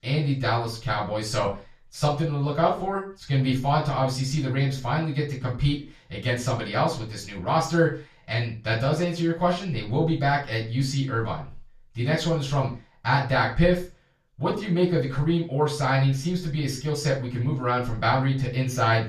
and the Dallas Cowboys. So something to look out for. It's going to be fun to obviously see the Rams finally get to compete against somebody else with this new roster. And that does answer your question. They will be back at UC Irvine. The next one is from at Dak Piff. What do you make of the Kareem Orr signing? Seems to be a skill set we can move around from boundary to inside.